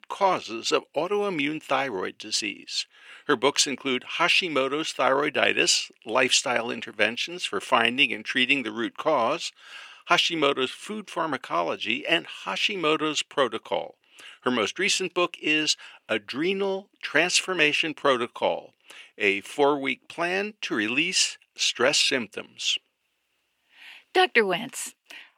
causes of autoimmune thyroid disease. Her books include Hashimoto's Thyroiditis Lifestyle Interventions for Finding and Treating the Root Cause, Hashimoto's Food Pharmacology, and Hashimoto's Protocol. Her most recent book is Adrenal Transformation Protocol, a four week plan to release stress symptoms. Dr. Wentz,